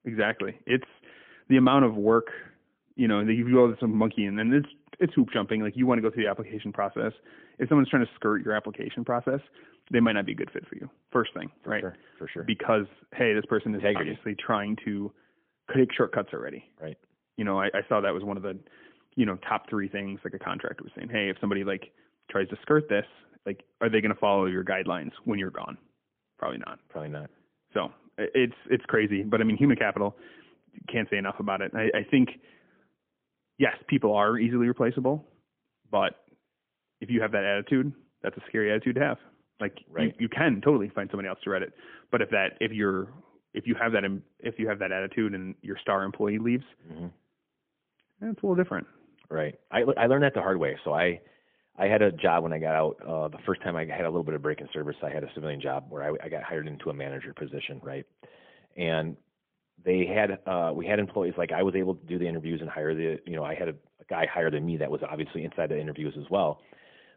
Exactly. It's the amount of work, you know, that you go to some monkey and then it's it's hoop jumping. Like you want to go through the application process. If someone's trying to skirt your application process, they might not be a good fit for you. First thing, for right? For sure. For sure. Because hey, this person is Integrity. obviously trying to take shortcuts already. Right. You know, I, I saw that was one of the, you know, top three things like a contractor was saying, Hey, if somebody like tries to skirt this, like are they gonna follow your guidelines when you're gone? Probably not. Probably not. So it's it's crazy, but I mean, human capital can't say enough about it. I, I think yes, people are easily replaceable, but if you have that attitude, that's a scary attitude to have. Like right. you, you can totally find somebody else to read it, but if that if you're if you have that if you have that attitude and your star employee leaves, mm-hmm. it's a little different. Right, I I learned that the hard way. So I i had a job when i got out uh, the first time i had a little bit of break in service i had a civilian job where i, I got hired into a manager position right and they had uh, we had employees like i was able to do the interviews and hire the you know i had a, a guy higher than me that was obviously inside the interviews as well